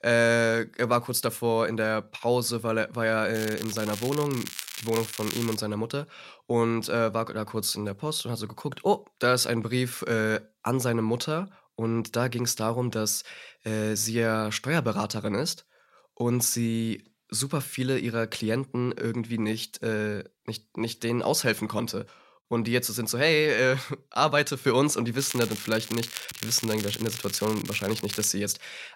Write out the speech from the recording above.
äh, er war kurz davor in der Pause, weil er war ja, äh, in seiner Wohnung, die Wohnung von ihm und seiner Mutter, und äh, war da kurz in der Post und hat so geguckt, oh, da ist ein Brief äh, an seine Mutter. Und da ging es darum, dass äh, sie ja Steuerberaterin ist und sie super viele ihrer Klienten irgendwie nicht, äh, nicht, nicht denen aushelfen konnte. Und die jetzt sind so, hey, äh, arbeite für uns und die wissen dann vielleicht nicht, die wissen dann in der Situation wahrscheinlich nicht, dass sie jetzt